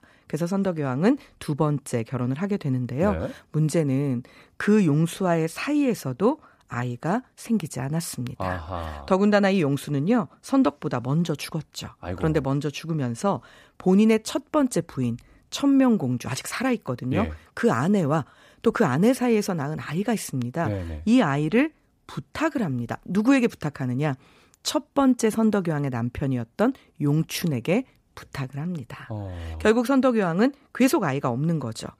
그래서 선덕 여왕은 두 번째 결혼을 하게 되는데요. 네. 문제는 그 용수와의 사이에서도 아이가 생기지 않았습니다. 아하. 더군다나 이 용수는요. 선덕보다 먼저 죽었죠. 아이고. 그런데 먼저 죽으면서 본인의 첫 번째 부인 천명공주 아직 살아 있거든요. 그 아내와 또그 아내 사이에서 낳은 아이가 있습니다. 이 아이를 부탁을 합니다. 누구에게 부탁하느냐? 첫 번째 선덕여왕의 남편이었던 용춘에게 부탁을 합니다. 어... 결국 선덕여왕은 궤속 아이가 없는 거죠.